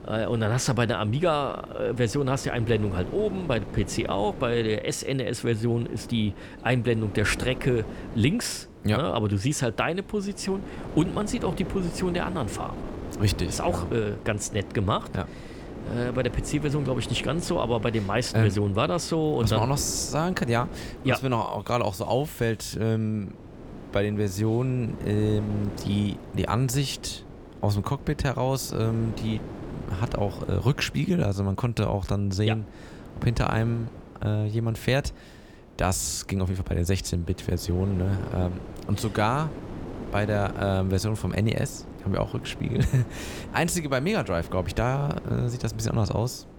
Und dann hast du bei der Amiga-Version hast du die Einblendung halt oben, bei der PC auch, bei der SNES-Version ist die Einblendung der Strecke links, ja. ne? aber du siehst halt deine Position und man sieht auch die Position der anderen Fahrer. Richtig. Ist ja. auch äh, ganz nett gemacht. Ja. Äh, bei der PC-Version glaube ich nicht ganz so, aber bei den meisten ähm, Versionen war das so. Und was dann, man auch noch sagen kann, ja, was ja. mir gerade auch so auffällt, ähm, bei den Versionen, ähm, die, die Ansicht aus dem Cockpit heraus, ähm, die hat auch äh, Rückspiegel, also man konnte auch dann sehen, ja. ob hinter einem äh, jemand fährt. Das ging auf jeden Fall bei der 16-Bit-Version. Ne? Ähm, und sogar bei der äh, Version vom NES haben wir auch Rückspiegel. Einzige bei Mega Drive, glaube ich, da äh, sieht das ein bisschen anders aus.